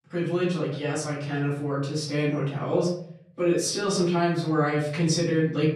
privilege. Like, yes, I can afford to stay in hotels, but it's still sometimes where I've considered like